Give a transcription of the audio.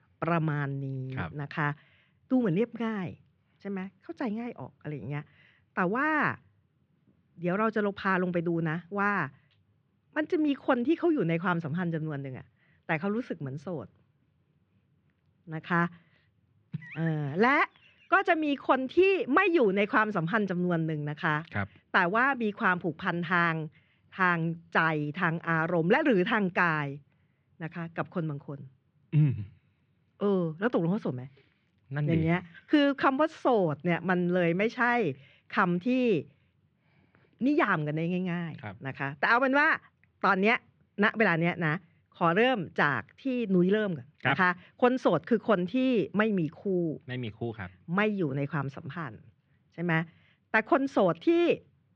ประมาณนี้นะคะดูเหมือนเรียบง่ายใช่ไหมเข้าใจง่ายออกอะไรอย่างเงี้ยแต่ว่าเดี๋ยวเราจะลงพาลงไปดูนะว่ามันจะมีคนที่เขาอยู่ในความสัมพันธ์จานวนหนึ่งอะแต่เขารู้สึกเหมือนโสดนะคะและก no ็จะมีคนที่ไม่อยู่ในความสัมพันธ์จำนวนหนึ่งนะคะครับแต่ว่ามีความผูกพันทางทางใจทางอารมณ์และหรือทางกายนะคะกับคนบางคนอืเออแล้วตกลงว่าโสดไหมนั่นเองคือคำว่าโสดเนี่ยมันเลยไม่ใช่คำที่นิยามกันใ้ง่ายๆนะคะแต่เอาเป็นว่าตอนเนี้ยนเวลาเนี้ยนะขอเริ่มจากที่นุยเริ่มก่อนนะคะคนโสดคือคนที่ไม่มีคู่ไม่มีคู่ครับไม่อยู่ในความสัมพันธ์ใช่ไหมแต่คนโสดที